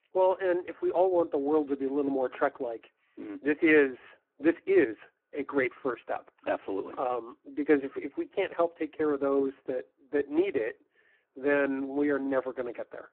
Well, and if we all want the world to be a little more trek like, mm. this is this is a great first step. Absolutely, um, because if if we can't help take care of those that that need it, then we are never going to get there.